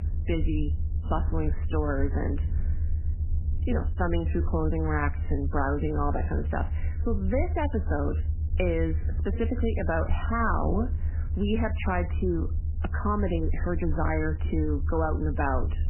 busy, bustling stores and, you know, thumbing through clothing racks and browsing and all that kind of stuff. So this episode, is specifically about how we have tried to accommodate her desire to go out and about